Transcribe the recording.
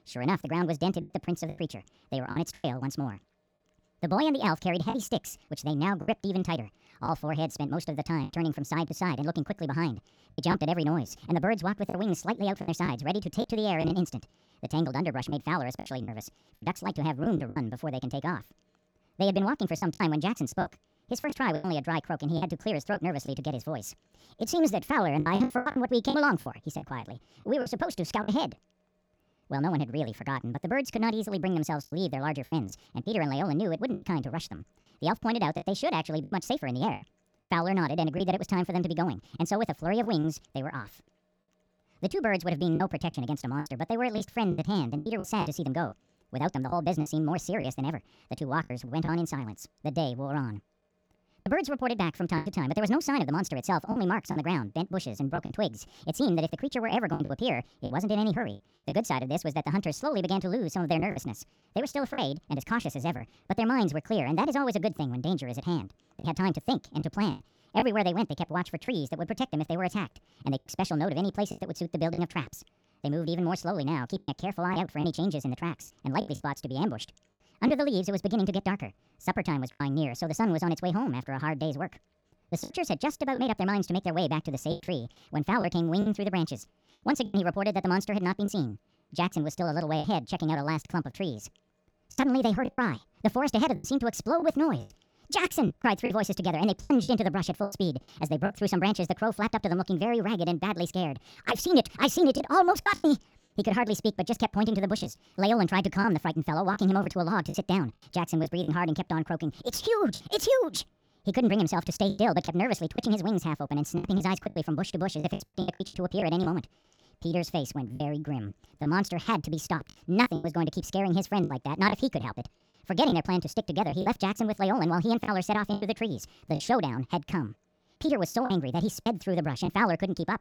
Sure enough, the ground was dented with the prints of the creature. They were on its trail once more. The boy and the elf carried heavy sticks, which they now gripped even tighter. All four heads spent most of the time turning from side to side and looking quickly behind. They jumped at every noise, and the birds walked with their wings slightly out from their sides, ready to take to the air in an instant. The tangled underbrush made Fowler especially nervous, for ducks like to have room to run before they can take off. They had been walking for some time when Jackson spoke. His first try was only a dry croak, and he had to clear his throat nervously to get his voice. "It seems that Fowler and I have forgotten what we came along for," he said quietly. "We were supposed to scout ahead well no one had really forgotten but the birds could not easily bring themselves to leave their larger friends and peter and leola knew it wouldn't be kind to rush them the elf pointed out that they should actually be much safer in the air fowler nodded and agreed that it was time for them to be going and so with a flurry of wings they were off the two birds would have been no protection against a monster but they were at least friends at hand and peter was sad to see them go without them the whole business seemed more serious than ever the two walkers went on in silence. The day wore on. The birds reported back from time to time, but there was no sign of the monster itself, only marks on the ground, bent bushes, and broken twigs. It seemed that if the creature were ever going to appear, it wasn't in any hurry. The good side of this was that the hunters slowly began to lose some of their nervousness. They were still afraid and as cautious as ever, but their minds were clear, and that is always a good thing when danger is at hand. They had time to think and to plan. Everywhere they went they kept watch for trees that would protect them if they were attacked, and they took special note of any places that would suit the building of traps. They moved even more slowly now, keeping a careful eye out for any changes in the tracks and likely spots to be ambushed. Under the leaves it was beginning to get darker. Supper time was drawing near, so the sun was on its way home after a hard day's work. The searchers had just about made up their minds to make their way back to the safe tree, when Fowler came winging through the branches. Once again he reported that the monster had not been seen. Jackson was still a little way ahead, checking out a last clump of trees. Suddenly they heard a cry. The forest ahead of them seemed to explode with noise. Jackson! cried three voices together, and they plunged into the brush at full speed. As they broke through some branches, the crow flapped up to them, looking very ragged and badly scared. I've seen it! I've seen it! It almost got me! He could hardly speak, but just kept pointing to the bushes. Leolan tried to calm the frightened fellow, walking him over to a log to sit down. Jackson was breathing hard and kept on croaking, It's huge! It's huge! He couldn't bring himself to stay still, but kept nervously twitching his wings half open and snapping his eyes quickly from bush to bush as if expecting the creature to appear at any moment. Peter's face went very grim. The monster had to be stopped. Nothing was going to keep scaring his friends like that, not if he could help it. Forgetting their plan to stick together, he left Jackson with Leolin while he and Fowler set off into the trees. The showdown had come. Peter was so angry that he sped through the brush, and Fowler couldn't keep up.